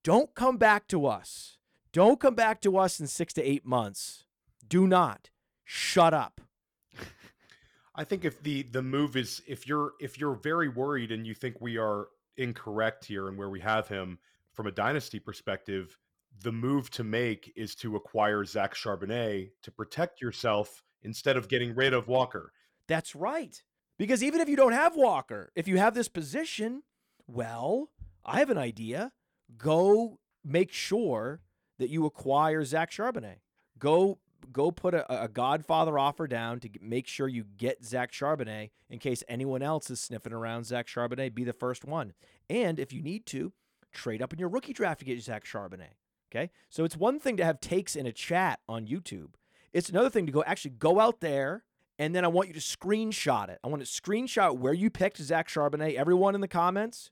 Don't come back to us. Don't come back to us in six to eight months. Do not shut up. I think if the, the move is if you're if you're very worried and you think we are incorrect here and where we have him from a dynasty perspective, the move to make is to acquire Zach Charbonnet to protect yourself instead of getting rid of Walker. That's right. Because even if you don't have Walker, if you have this position, well, I have an idea. Go make sure. That you acquire Zach Charbonnet, go go put a, a Godfather offer down to make sure you get Zach Charbonnet in case anyone else is sniffing around Zach Charbonnet. Be the first one, and if you need to, trade up in your rookie draft to get Zach Charbonnet. Okay, so it's one thing to have takes in a chat on YouTube. It's another thing to go actually go out there and then I want you to screenshot it. I want to screenshot where you picked Zach Charbonnet. Everyone in the comments.